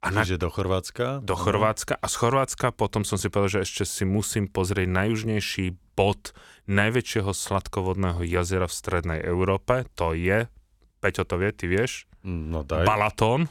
A nak- že do Chorvátska? Do Chorvátska a z Chorvátska potom som si povedal, že ešte si musím pozrieť najjužnejší bod najväčšieho sladkovodného jazera v strednej Európe, to je... Peťo to vie, ty vieš? No, balatón,